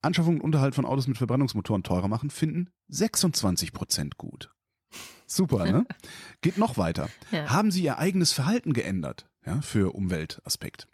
Anschaffung und Unterhalt von Autos mit Verbrennungsmotoren teurer machen finden 26 Prozent gut. Super, ne? geht noch weiter. Ja. Haben Sie Ihr eigenes Verhalten geändert ja, für Umweltaspekt?